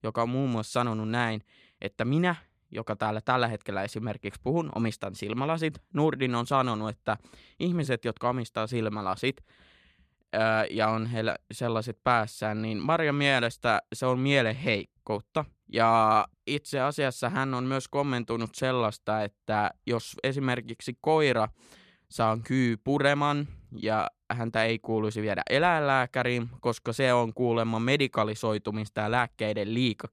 joka on muun muassa sanonut näin, että minä joka täällä tällä hetkellä esimerkiksi puhun, omistan silmälasit. Nurdin on sanonut, että ihmiset, jotka omistaa silmälasit ja on heillä sellaiset päässään, niin Marjan mielestä se on mielen heikkoutta. Ja itse asiassa hän on myös kommentoinut sellaista, että jos esimerkiksi koira saa kyy pureman ja häntä ei kuuluisi viedä eläinlääkäriin, koska se on kuulemma medikalisoitumista ja lääkkeiden